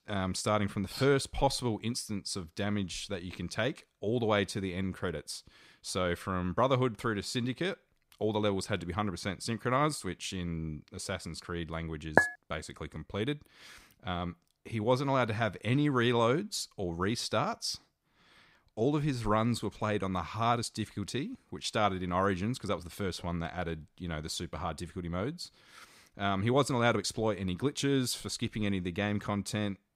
starting from the first possible instance of damage that you can take all the way to the end credits. So from Brotherhood through to Syndicate. All the levels had to be hundred percent synchronized, which in Assassin's Creed language is basically completed. Um, he wasn't allowed to have any reloads or restarts. All of his runs were played on the hardest difficulty, which started in Origins because that was the first one that added, you know, the super hard difficulty modes. Um, he wasn't allowed to exploit any glitches for skipping any of the game content.